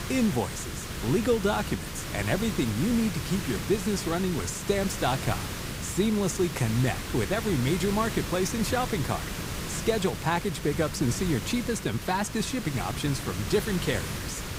invoices, legal documents, and everything you need to keep your business running with Stamps.com seamlessly connect with every major marketplace and shopping cart. Schedule package pickups and see your cheapest and fastest shipping options from different carriers.